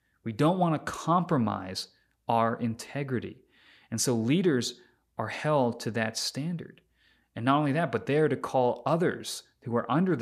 We don't want to compromise our integrity. And so leaders are held to that standard. And not only that, but they're to call others who are under